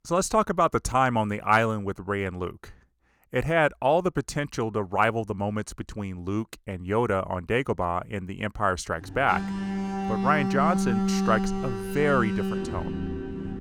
So let's talk about the time on the island with Rey and Luke. It had all the potential to rival the moments between Luke and Yoda on Dagobah in The Empire Strikes Back, but Ryan Johnson strikes a very different tone.